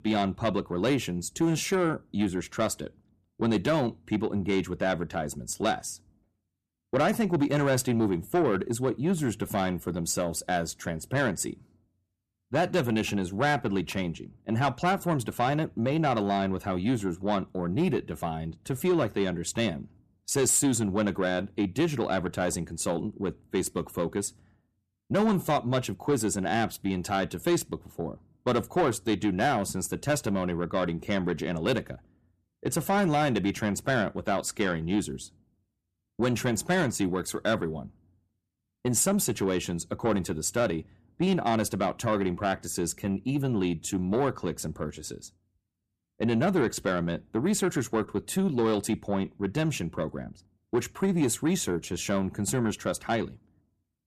beyond public relations to ensure users trust it. When they don't, people engage with advertisements less. What I think will be interesting moving forward is what users define for themselves as transparency. That definition is rapidly changing, and how platforms define it may not align with how users want or need it defined to feel like they understand, says Susan Winograd, a digital advertising consultant with Facebook Focus. No one thought much of quizzes and apps being tied to Facebook before, but of course they do now since the testimony regarding Cambridge Analytica. It's a fine line to be transparent without scaring users. When transparency works for everyone. In some situations, according to the study, being honest about targeting practices can even lead to more clicks and purchases. In another experiment, the researchers worked with two loyalty point redemption programs, which previous research has shown consumers trust highly.